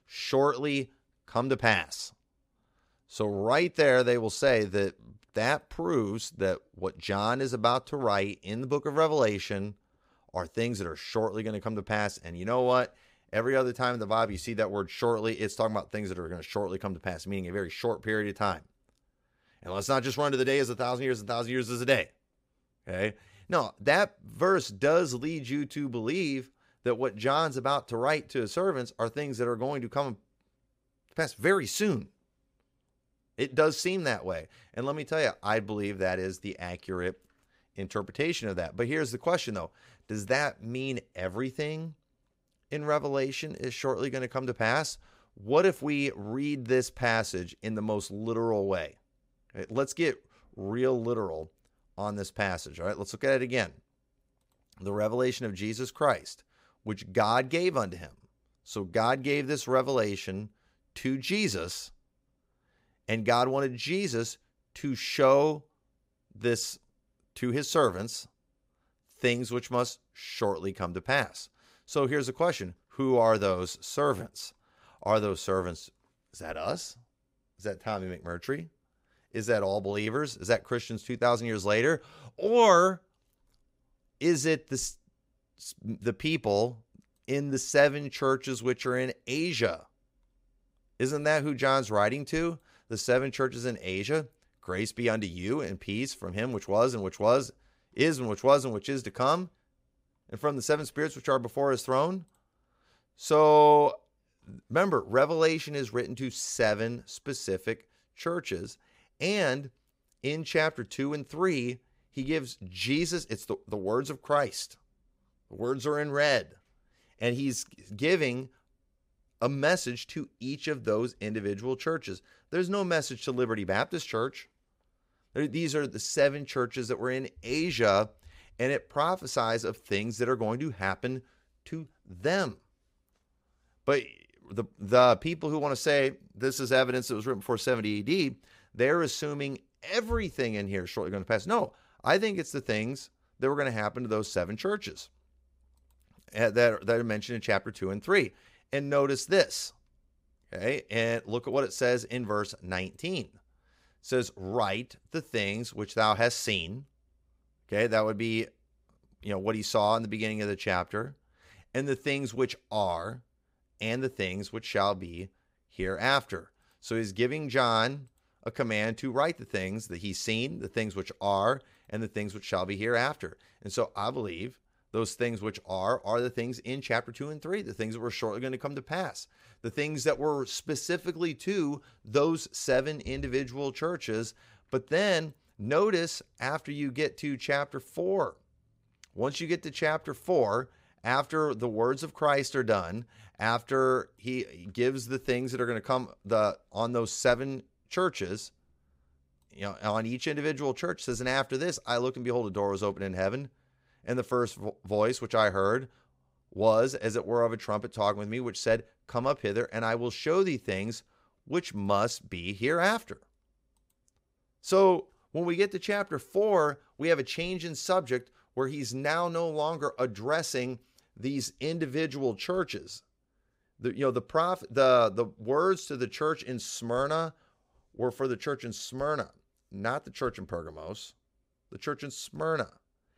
shortly come to pass so right there, they will say that that proves that what John is about to write in the book of Revelation are things that are shortly going to come to pass. And you know what? Every other time in the Bible, you see that word "shortly," it's talking about things that are going to shortly come to pass, meaning a very short period of time. And let's not just run to the day as a thousand years and a thousand years as a day. Okay? Now that verse does lead you to believe that what John's about to write to his servants are things that are going to come to pass very soon. It does seem that way. And let me tell you, I believe that is the accurate interpretation of that. But here's the question, though Does that mean everything in Revelation is shortly going to come to pass? What if we read this passage in the most literal way? Right, let's get real literal on this passage. All right, let's look at it again. The revelation of Jesus Christ, which God gave unto him. So God gave this revelation to Jesus and god wanted jesus to show this to his servants, things which must shortly come to pass. so here's a question. who are those servants? are those servants, is that us? is that tommy mcmurtry? is that all believers? is that christians 2,000 years later? or is it the, the people in the seven churches which are in asia? isn't that who john's writing to? The seven churches in Asia, grace be unto you and peace from him which was and which was, is and which was and which is to come, and from the seven spirits which are before his throne. So remember, Revelation is written to seven specific churches. And in chapter two and three, he gives Jesus, it's the, the words of Christ. The words are in red. And he's giving. A message to each of those individual churches. There's no message to Liberty Baptist Church. These are the seven churches that were in Asia, and it prophesies of things that are going to happen to them. But the the people who want to say this is evidence that was written before 70 A.D. They're assuming everything in here is shortly going to pass. No, I think it's the things that were going to happen to those seven churches that that are mentioned in chapter two and three and notice this. Okay? And look at what it says in verse 19. It says write the things which thou hast seen. Okay? That would be you know what he saw in the beginning of the chapter and the things which are and the things which shall be hereafter. So he's giving John a command to write the things that he's seen, the things which are and the things which shall be hereafter. And so I believe those things which are are the things in chapter two and three, the things that were shortly going to come to pass, the things that were specifically to those seven individual churches. But then notice after you get to chapter four, once you get to chapter four, after the words of Christ are done, after he gives the things that are going to come the on those seven churches, you know, on each individual church says, and after this, I look and behold, a door was open in heaven. And the first voice which I heard was, as it were, of a trumpet talking with me, which said, "Come up hither, and I will show thee things which must be hereafter." So, when we get to chapter four, we have a change in subject, where he's now no longer addressing these individual churches. The, you know, the prophet, the the words to the church in Smyrna were for the church in Smyrna, not the church in Pergamos, the church in Smyrna.